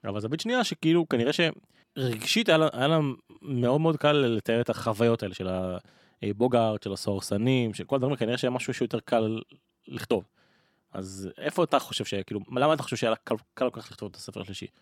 אבל זווית שנייה שכאילו כנראה שרגשית היה לה, היה לה מאוד מאוד קל לתאר את החוויות האלה של הבוגארד של הסהרסנים של כל הדברים כנראה שהיה משהו שהוא יותר קל לכתוב. אז איפה אתה חושב שכאילו למה אתה חושב שהיה לה קל, קל כל כך לכתוב את הספר השלישי